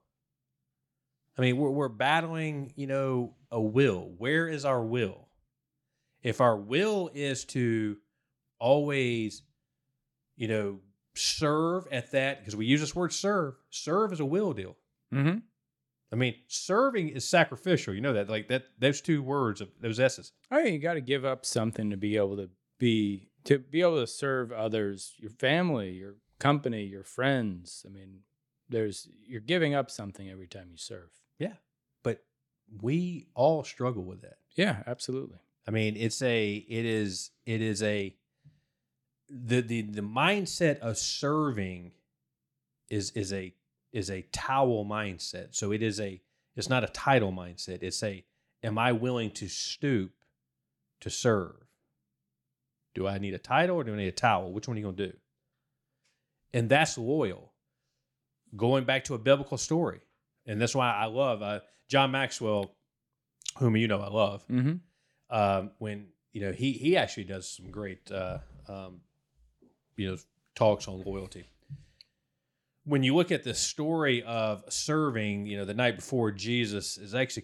I mean we're, we're battling you know a will where is our will if our will is to always you know serve at that because we use this word serve serve is a will deal mm-hmm. I mean serving is sacrificial you know that like that those two words of those s's I mean you got to give up something to be able to be to be able to serve others your family your company your friends I mean there's you're giving up something every time you serve yeah but we all struggle with that yeah absolutely i mean it's a it is it is a the, the the mindset of serving is is a is a towel mindset so it is a it's not a title mindset it's a am i willing to stoop to serve do i need a title or do i need a towel which one are you going to do and that's loyal going back to a biblical story and that's why I love uh, John Maxwell, whom you know I love. Mm-hmm. Um, when you know he, he actually does some great, uh, um, you know, talks on loyalty. When you look at the story of serving, you know, the night before Jesus is